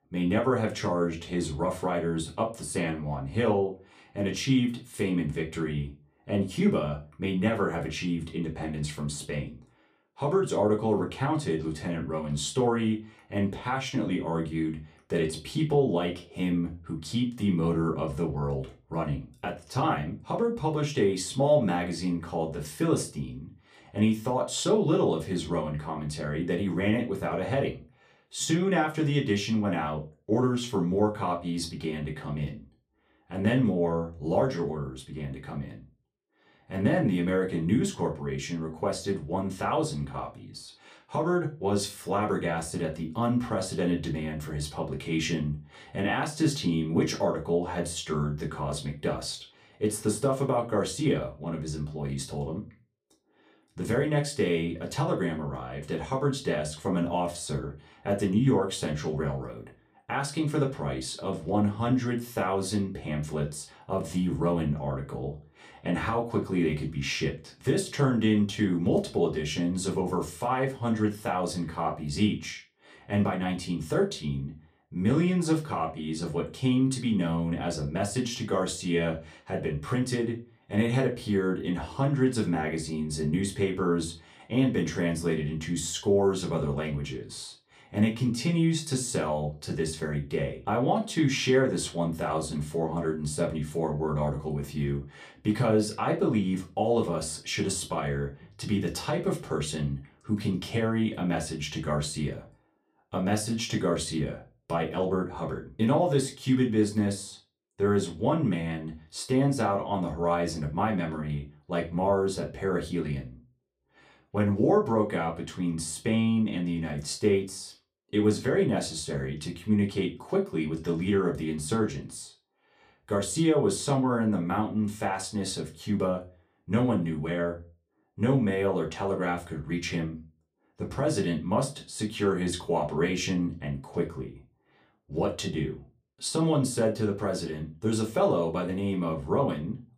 may never have charged his Rough Riders up the San Juan Hill and achieved fame and victory, and Cuba may never have achieved independence from Spain. Hubbard's article recounted Lieutenant Rowan's story and passionately argued that it's people like him who keep the motor of the world running. At the time, Hubbard published a small magazine called The Philistine, and he thought so little of his Rowan commentary that he ran it without a heading. Soon after the edition went out, orders for more copies began to come in, and then more, larger orders began to come in. And then the American News Corporation requested 1,000 copies. Hubbard was flabbergasted at the unprecedented demand for his publication and asked his team which article had stirred the cosmic dust. It's the stuff about Garcia, one of his employees told him. The very next day, a telegram arrived at Hubbard's desk from an officer at the New York Central Railroad asking for the price of 100,000 pamphlets of the Rowan article. And how quickly they could be shipped. This turned into multiple editions of over five hundred thousand copies each, and by nineteen thirteen millions of copies of what came to be known as a message to Garcia had been printed. And it had appeared in hundreds of magazines and newspapers and been translated into scores of other languages. And it continues to sell to this very day. I want to share this 1,474 word article with you because I believe all of us should aspire to be the type of person who can carry a message to Garcia. A message to Garcia by Elbert Hubbard. In all this Cuban business, there is one man stands out on the horizon of my memory like Mars at perihelion. When war broke out between Spain and the United States, it was very necessary to communicate quickly with the leader of the insurgents. Garcia was somewhere in the mountain fastness of Cuba, no one knew where. No mail or telegraph could reach him. The president must secure his cooperation and quickly. What to do? Someone said to the President, "There's a fellow by the name of Rowan.